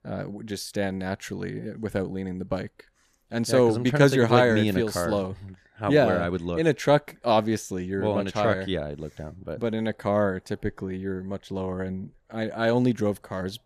uh, just stand naturally without leaning the bike. And yeah, so because, because you're like higher, me it in feels a car. slow. How, yeah, where I would look in a truck. Obviously, you're on well, a truck. Higher. Yeah, I'd look down, but but in a car, typically you're much lower. And I I only drove cars